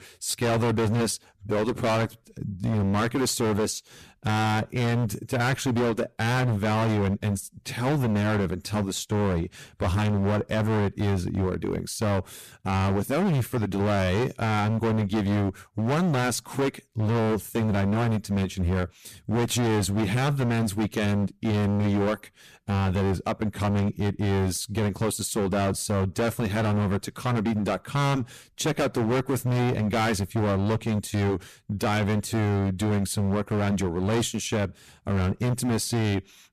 scale their business, build a product, you know, market a service. Uh, and to actually be able to add value and, and tell the narrative and tell the story behind whatever it is that you are doing. So, uh, without any further delay, uh, I'm going to give you one last quick little thing that I know I need to mention here, which is we have the men's weekend in New York. That is up and coming. It is getting close to sold out. So definitely head on over to ConnorBeaton.com. Check out the work with me. And guys, if you are looking to dive into doing some work around your relationship, around intimacy,